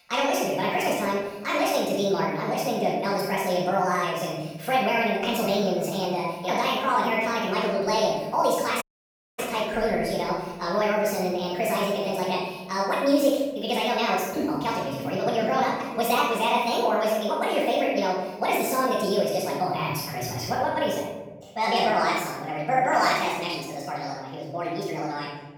I don't listen to, but at Christmas time, I'm listening to Dean Martin. I'm listening to Elvis Presley and Burl Ives and Fred Waring and the Pennsylvanians and, uh, you know, Diane Krall and Harry Connick and Michael Buble and all these classic type crooners, you know, uh, Roy Orbison and, and Chris Isaac and things like that. Uh, what music? Because I know now it's all Celtic music for you, but when you were growing up, was that was that a thing, or was I mean, what, what is your favorite? You know, what is the song that to you is just like oh, that's Christmas? What what what do you say? Well, it'd be a Burl Ives song, whatever. Bur, Burl Ives has connections to this part of Illinois. He was born in Eastern Illinois,